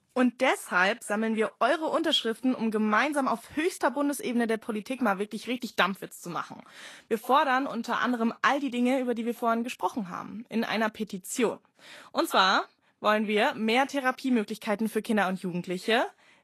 Und deshalb sammeln wir eure Unterschriften, um gemeinsam auf höchster Bundesebene der Politik mal wirklich richtig Dampfwitz zu machen. Wir fordern unter anderem all die Dinge, über die wir vorhin gesprochen haben, in einer Petition. Und zwar wollen wir mehr Therapiemöglichkeiten für Kinder und Jugendliche,